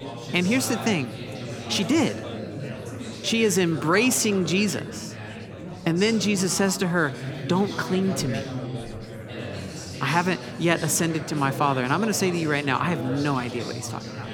And here's the thing she did. She is embracing Jesus. And then Jesus says to her, Don't cling to me. I haven't yet ascended to my father. And I'm going to say to you right now, I have no idea what he's talking